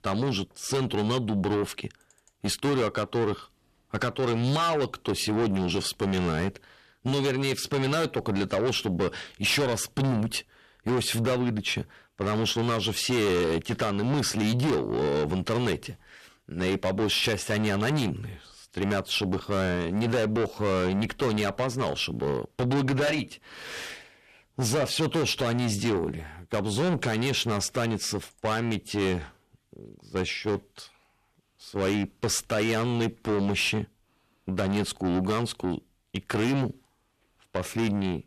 тому же центру на Дубровке, историю о, которых, о которой мало кто сегодня уже вспоминает ну, вернее, вспоминают только для того, чтобы еще раз пнуть Иосифа Давыдовича, потому что у нас же все титаны мыслей и дел в интернете, и по большей части они анонимны, стремятся, чтобы их, не дай бог, никто не опознал, чтобы поблагодарить за все то, что они сделали. Кобзон, конечно, останется в памяти за счет своей постоянной помощи Донецку, Луганску и Крыму, последние